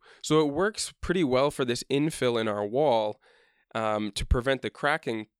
So it works pretty well for this infill in our wall um, to prevent the cracking.